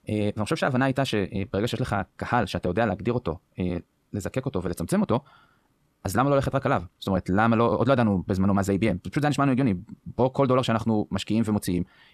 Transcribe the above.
ואני חושב שההבנה הייתה שברגע שיש לך קהל שאתה יודע להגדיר אותו, לזקק אותו ולצמצם אותו, אז למה לא ללכת רק עליו? זאת אומרת, למה לא, עוד לא ידענו בזמנו מה זה ABM, פשוט זה היה נשמע לנו הגיוני. פה כל דולר שאנחנו משקיעים ומוציאים